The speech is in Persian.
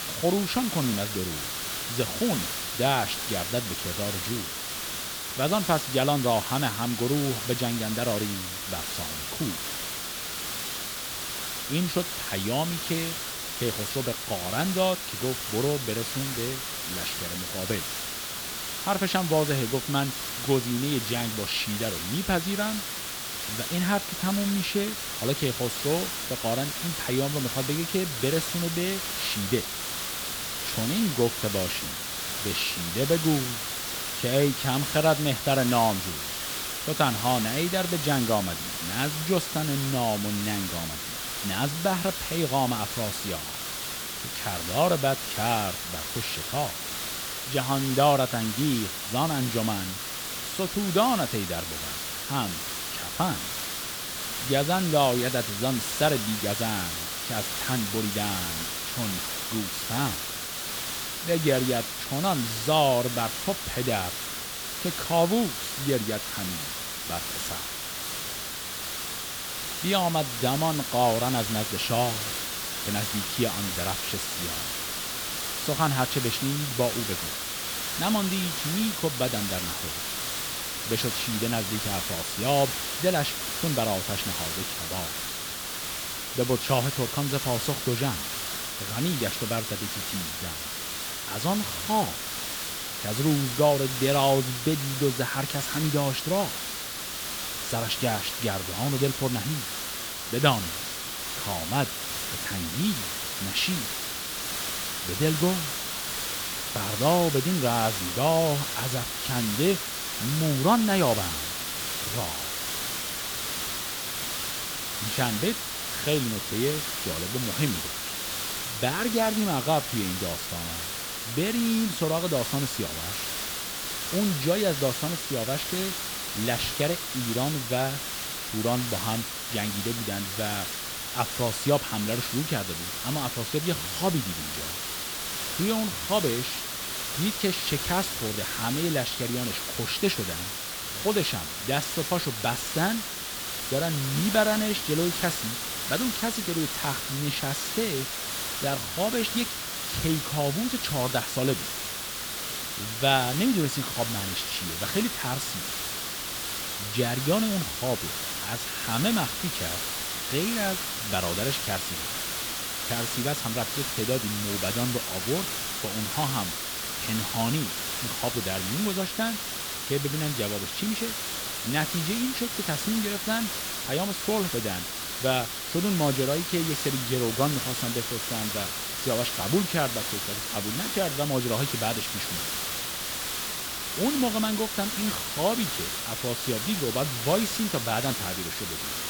خروشان کنیم از دروی زخون دشت گردد به کردار جوی و از آن پس یلان را همه همگروه به جنگندر آریم بر سان کوه این شد پیامی که کیخسرو به قارن داد که گفت برو برسون به لشکر مقابل حرفشم واضحه گفت من گزینه جنگ با شیده رو میپذیرم و این حرف که تموم میشه حالا که خسرو به قارن این پیام رو میخواد بگه که برسونه به شیده چون این گفته باشی به شیده بگوی که ای کم خرد مهتر نامجوی تو تنها نه ای در به جنگ آمدی نه از جستن نام و ننگ آمدی نه از بهر پیغام افراسیاب که کردار بد کرد بر تو شتاب جهاندارت انگیخت زان انجمن ستودانت ای در بود هم کفن گزند آیدت زان سر بیگزند گزند که از تن بریدند چون گوسپند بگرید چونان زار بر تو پدر که کاووس گرید همی بر پسر بیامد آمد دمان قارن از نزد شاه به نزدیکی آن درفش سیاه سخن هرچه بشنید با او بگفت نماندیچ نیک و بدن در نهو بشد شیده نزدیک افراسیاب دلش چون بر آتش نهاده کباب به بود شاه ترکان ز پاسخ دو غمی گشت و بر یکی تیز دم از آن خواب که از روزگار دراز بدید و زهر کس همی داشت راز سرش گشت گردان و دل پر نهیب بدانست کامد به تنگی نشیب به دل گفت فردا بدین رزمگاه از افکنده موران نیابند راه این چند بیت خیلی نکته جالب و مهمی داشت برگردیم عقب توی این داستان ها بریم سراغ داستان سیاوش اون جایی از داستان سیاوش که لشکر ایران و توران با هم جنگیده بودند و افراسیاب حمله رو شروع کرده بود اما افراسیاب یه خوابی دید اونجا توی اون خوابش دید که شکست خورده همه لشکریانش کشته شدن خودش هم دست و پاشو بستن دارن میبرنش جلوی کسی بعد اون کسی که روی تخت نشسته در خوابش یک کیکاووز 14 ساله بود و نمیدونست این خواب معنیش چیه و خیلی ترسید جریان اون خواب رو از همه مخفی کرد غیر از برادرش کرسیوز کرسیوز هم رفت یک تعدادی موبدان رو آورد با اونها هم پنهانی این خواب رو در میون گذاشتن که ببینن جوابش چی میشه نتیجه این شد که تصمیم گرفتن پیام صلح بدن و شد اون ماجرایی که یک سری گروگان میخواستن بفرستن و سیاوش قبول کرد بعد که قبول نکرد و ماجراهایی که بعدش پیش اومد اون موقع من گفتم این خوابی که افراسیاب دید رو بعد وایسیم تا بعدا تعبیرش رو ببینیم